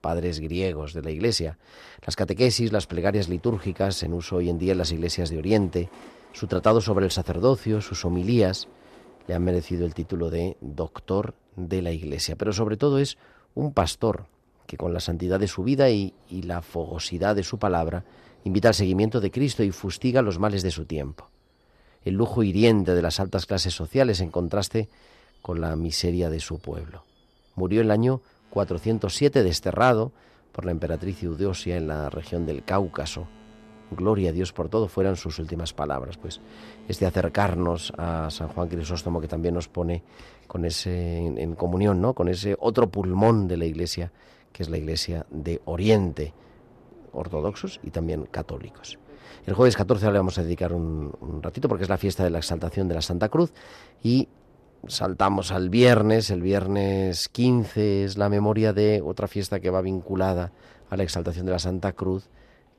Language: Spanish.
padres griegos de la Iglesia. Las catequesis, las plegarias litúrgicas en uso hoy en día en las iglesias de Oriente, su tratado sobre el sacerdocio, sus homilías, le han merecido el título de doctor de la Iglesia. Pero sobre todo es un pastor. Que con la santidad de su vida y, y la fogosidad de su palabra invita al seguimiento de Cristo y fustiga los males de su tiempo. El lujo hiriente de las altas clases sociales, en contraste con la miseria de su pueblo. Murió el año 407, desterrado por la Emperatriz Eudoxia en la región del Cáucaso. Gloria a Dios por todo, fueran sus últimas palabras. Pues, es de acercarnos a San Juan Crisóstomo, que también nos pone con ese. En, en comunión, ¿no? con ese otro pulmón de la Iglesia que es la Iglesia de Oriente, ortodoxos y también católicos. El jueves 14 le vamos a dedicar un, un ratito porque es la fiesta de la exaltación de la Santa Cruz y saltamos al viernes. El viernes 15 es la memoria de otra fiesta que va vinculada a la exaltación de la Santa Cruz,